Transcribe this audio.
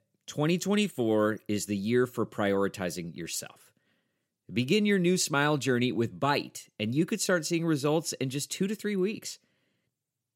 is the year for prioritizing yourself. Begin your new smile journey with Bite, and you could start seeing results in just two to three weeks.